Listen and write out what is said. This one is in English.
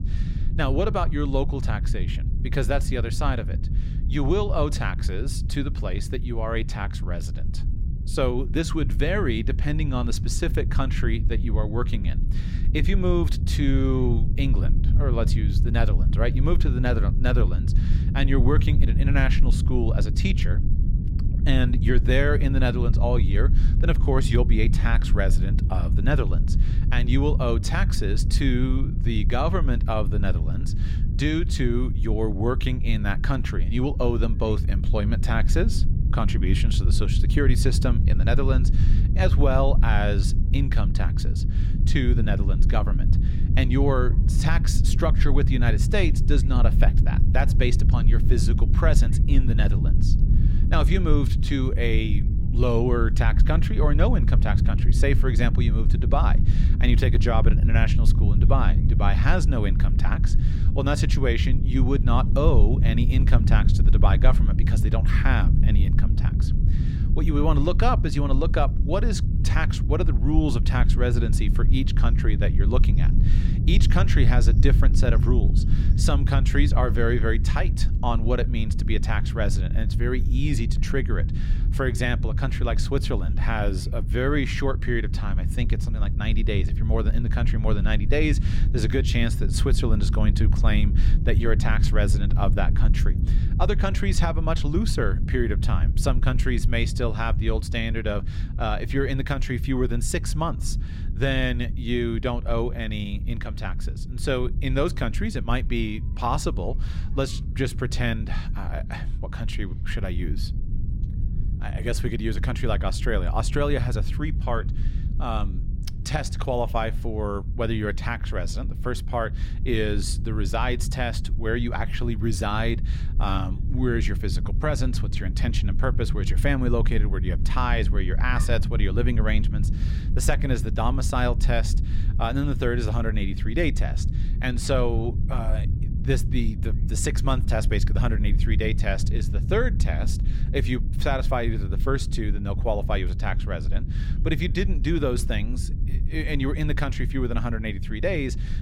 now what about your local taxation because that's the other side of it you will owe taxes to the place that you are a tax resident so this would vary depending on the specific country that you are working in if you moved to england or let's use the netherlands right you move to the netherlands and you're working in an international school as a teacher and you're there in the Netherlands all year, then of course you'll be a tax resident of the Netherlands. And you will owe taxes to the government of the Netherlands due to your working in that country. And you will owe them both employment taxes, contributions to the social security system in the Netherlands, as well as income taxes to the Netherlands government. And your tax structure with the United States does not affect that. That's based upon your physical presence in the Netherlands. Now, if you moved to a lower tax country or no income tax country, say for example, you moved to Dubai and you take a job at an international school in Dubai, Dubai has no income tax. Well, in that situation, you would not owe any income tax to the Dubai government because they don't have any income tax what you would want to look up is you want to look up what is tax what are the rules of tax residency for each country that you're looking at each country has a different set of rules some countries are very very tight on what it means to be a tax resident and it's very easy to trigger it for example a country like switzerland has a very short period of time i think it's something like 90 days if you're more than in the country more than 90 days there's a good chance that switzerland is going to claim that you're a tax resident of that country other countries have a much looser period of time some countries may Still, have the old standard of uh, if you're in the country fewer than six months, then you don't owe any income taxes. And so, in those countries, it might be possible. Let's just pretend uh, what country should I use? I guess we could use a country like Australia. Australia has a three part. Um, Test qualify for whether you're a tax resident. The first part is the resides test, where you actually reside. Um, Where's your physical presence? What's your intention and purpose? Where's your family located? Where do you have ties? Where are your assets? What are your living arrangements? The second is the domicile test, uh, and then the third is the 183 day test. And so uh, this the the the six month test, basically the 183 day test, is the third test. If you satisfy either the first two, then they'll qualify you as a tax resident. But if you didn't do those things and you were in the country fewer than 183 days